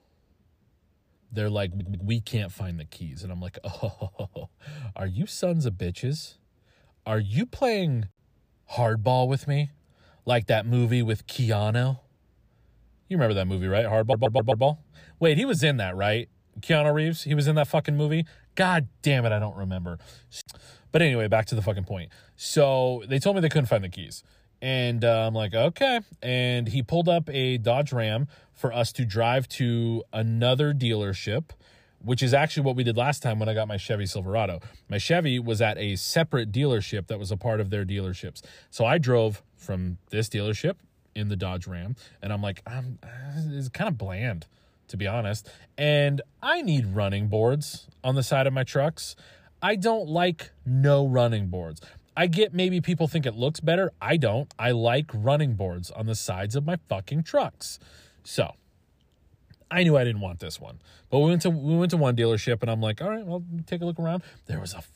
they're like, we can't find the keys. And I'm like, oh, are you sons of bitches? Are you playing hardball with me? Like that movie with Keanu? You remember that movie, right? Hardball? Wait, he was in that, right? Keanu Reeves? He was in that fucking movie? God damn it, I don't remember. But anyway, back to the fucking point. So they told me they couldn't find the keys. And uh, I'm like, okay. And he pulled up a Dodge Ram for us to drive to another dealership, which is actually what we did last time when I got my Chevy Silverado. My Chevy was at a separate dealership that was a part of their dealerships. So I drove from this dealership in the Dodge Ram. And I'm like, um, it's kind of bland, to be honest. And I need running boards on the side of my trucks. I don't like no running boards. I get maybe people think it looks better. I don't. I like running boards on the sides of my fucking trucks. So I knew I didn't want this one. But we went to, we went to one dealership and I'm like, all right, well, take a look around. There was a